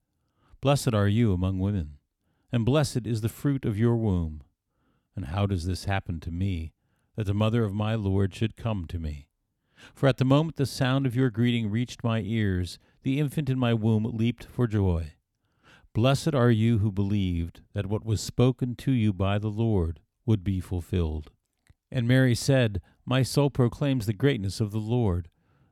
Blessed are you among women, and blessed is the fruit of your womb. And how does this happen to me, that the mother of my Lord should come to me? For at the moment the sound of your greeting reached my ears, the infant in my womb leaped for joy. Blessed are you who believed that what was spoken to you by the Lord would be fulfilled." And Mary said, "My soul proclaims the greatness of the Lord.